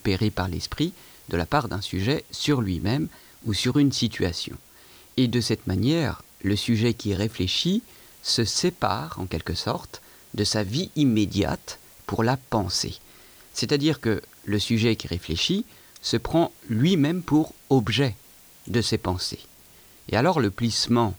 par l'esprit de la part d'un sujet sur lui-même ou sur une situation. Et de cette manière, le sujet qui réfléchit se sépare en quelque sorte de sa vie immédiate pour la pensée. C'est-à-dire que le sujet qui réfléchit se prend lui-même pour objet de ses pensées. Et alors le plissement